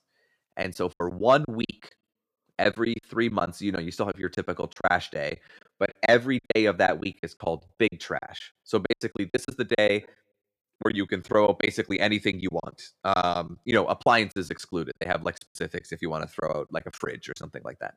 and so for one week every 3 months you know you still have your typical trash day but every day of that week is called big trash so basically this is the day where you can throw basically anything you want um you know appliances excluded they have like specifics if you want to throw out like a fridge or something like